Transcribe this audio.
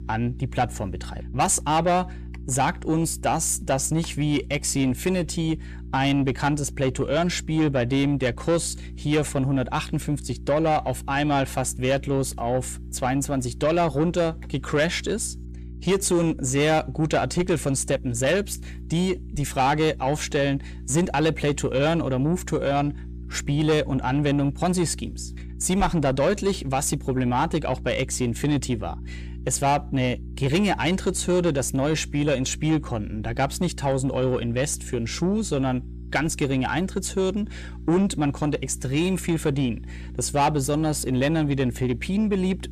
an die Plattform betreiben. Was aber sagt uns, dass das nicht wie Axie Infinity ein bekanntes Play-to-Earn-Spiel, bei dem der Kurs hier von 158 Dollar auf einmal fast wertlos auf 22 Dollar runtergecrashed ist? Hierzu ein sehr guter Artikel von Steppen selbst, die die Frage aufstellen, sind alle Play-to-Earn oder Move-to-Earn-Spiele und Anwendung Ponzi-Schemes. Sie machen da deutlich, was die Problematik auch bei Axie Infinity war. Es war eine geringe Eintrittshürde, dass neue Spieler ins Spiel konnten. Da gab es nicht 1000 Euro Invest für einen Schuh, sondern... Ganz geringe Eintrittshürden und man konnte extrem viel verdienen. Das war besonders in Ländern wie den Philippinen beliebt,